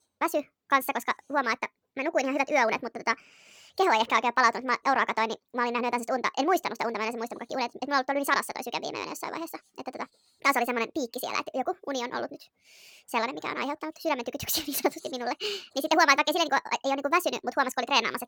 väsy kanssa, koska huomaa, että mä nukuin ihan hyvät yöunet, mutta tota, Keho ei ehkä oikein ole palautunut. Mä euroa katoin, niin Mä olin nähnyt jotain unta, en muistanut sitä unta, mä yleensä muistan kaikki unet, mulla on ollut tuolla yli sadassa toi viime yönä jossain vaiheessa. Että tota, taas oli semmoinen piikki siellä, että joku uni on ollut nyt sellainen, mikä on aiheuttanut sydämen tykytyksiä niin sanotusti minulle. niin sitten huomaa, että vaikka ei, sille, niin kuin, ei ole niin kuin väsynyt, mutta huomasi kun oli treenaamassa,